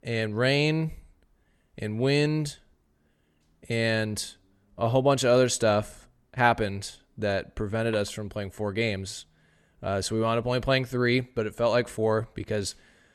and rain. And wind and a whole bunch of other stuff happened that prevented us from playing four games. Uh, so we wound up only playing three, but it felt like four because